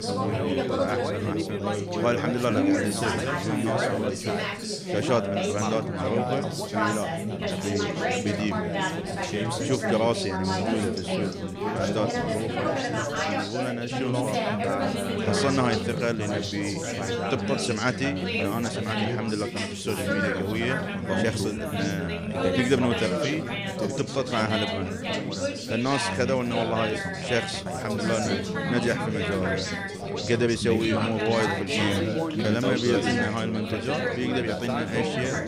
ديفو والله طلع احسن واحسن وهالحمد لله اللي قاعد يصير يعني يجون الناس والله يشوف شاشات من براندات معروفه ويقول لا ابي ابي ديفو يشوف كراسي يعني موجوده في السوق من براندات معروفه لا ابي ديفو لان شنو صار؟ حصلنا هاي الثقة اللي نبي يعني تبطت سمعتي ان انا سمعتي الحمد لله كانت في السوشيال ميديا قوية، مم. شخص انه نقدر نوثق فيه ارتبطت مع البراند فالناس خذوا انه والله شخص الحمد لله انه نجح في مجاله وقدر يسوي امور وايد في الجيمينج فلما بيعطينا هاي المنتجات بيقدر يعطينا اشياء